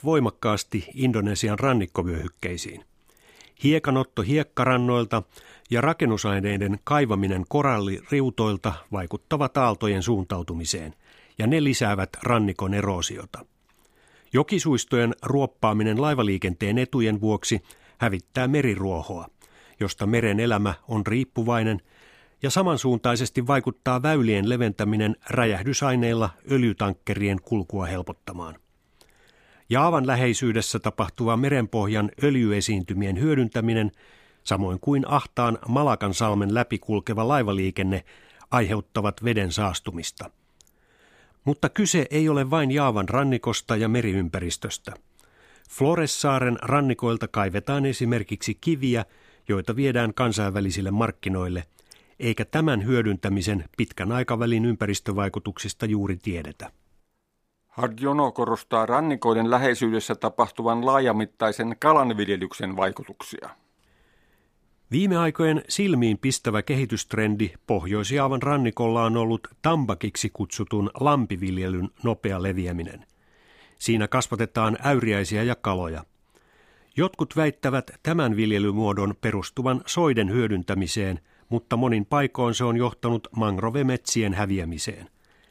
voimakkaasti Indonesian rannikkovyöhykkeisiin. Hiekanotto hiekkarannoilta ja rakennusaineiden kaivaminen koralliriutoilta vaikuttavat aaltojen suuntautumiseen, ja ne lisäävät rannikon eroosiota. Jokisuistojen ruoppaaminen laivaliikenteen etujen vuoksi hävittää meriruohoa, josta meren elämä on riippuvainen – ja samansuuntaisesti vaikuttaa väylien leventäminen räjähdysaineilla öljytankkerien kulkua helpottamaan. Jaavan läheisyydessä tapahtuva merenpohjan öljyesiintymien hyödyntäminen, samoin kuin ahtaan Malakan salmen läpi kulkeva laivaliikenne, aiheuttavat veden saastumista. Mutta kyse ei ole vain Jaavan rannikosta ja meriympäristöstä. Floressaaren rannikoilta kaivetaan esimerkiksi kiviä, joita viedään kansainvälisille markkinoille – eikä tämän hyödyntämisen pitkän aikavälin ympäristövaikutuksista juuri tiedetä. Hadjono korostaa rannikoiden läheisyydessä tapahtuvan laajamittaisen kalanviljelyksen vaikutuksia. Viime aikojen silmiin pistävä kehitystrendi aavan rannikolla on ollut tambakiksi kutsutun lampiviljelyn nopea leviäminen. Siinä kasvatetaan äyriäisiä ja kaloja. Jotkut väittävät tämän viljelymuodon perustuvan soiden hyödyntämiseen, mutta monin paikoin se on johtanut mangrovemetsien häviämiseen.